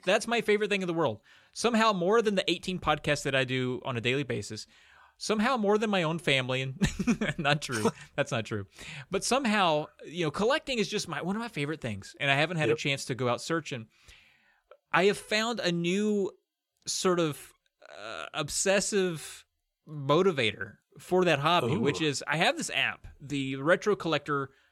That's my favorite thing in the world. Somehow more than the 18 podcasts that I do on a daily basis somehow more than my own family and not true that's not true but somehow you know collecting is just my one of my favorite things and i haven't had yep. a chance to go out searching i have found a new sort of uh, obsessive motivator for that hobby Ooh. which is i have this app the retro collector